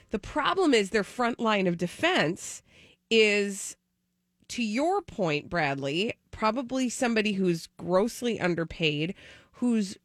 The problem is their front line of defense is. To your point, Bradley, probably somebody who's grossly underpaid, whose